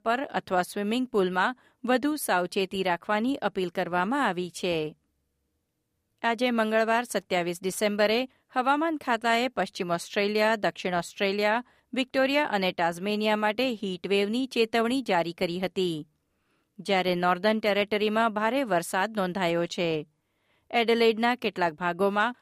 પર અથવા સ્વિમિંગ પુલમાં વધુ સાવચેતી રાખવાની અપીલ કરવામાં આવી છે આજે મંગળવાર સત્યાવીસ ડિસેમ્બરે હવામાન ખાતાએ પશ્ચિમ ઓસ્ટ્રેલિયા દક્ષિણ ઓસ્ટ્રેલિયા વિક્ટોરિયા અને ટાઝમેનિયા માટે હીટ વેવની ચેતવણી જારી કરી હતી જ્યારે નોર્ધન ટેરેટરીમાં ભારે વરસાદ નોંધાયો છે એડલેડના કેટલાક ભાગોમાં